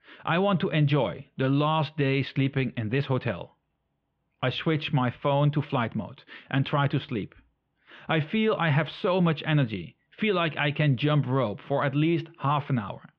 I want to enjoy the last day sleeping in this hotel. I switch my phone to flight mode and try to sleep. I feel I have so much energy, feel like I can jump rope for at least half an hour.